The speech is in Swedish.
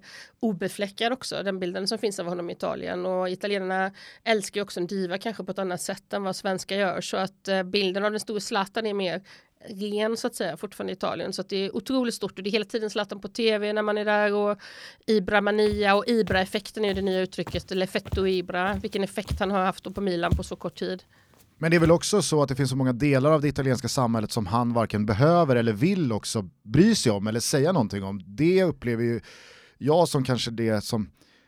obefläckad också. Den bilden som finns av honom i Italien och italienarna älskar ju också en diva kanske på ett annat sätt än vad svenska gör så att bilden av den stora Zlatan är mer ren så att säga, fortfarande i Italien. Så att det är otroligt stort och det är hela tiden Zlatan på tv när man är där och Ibra-mania och Ibra-effekten är det nya uttrycket, eller fetto-Ibra, vilken effekt han har haft på Milan på så kort tid. Men det är väl också så att det finns så många delar av det italienska samhället som han varken behöver eller vill också bry sig om eller säga någonting om. Det upplever ju jag som kanske det som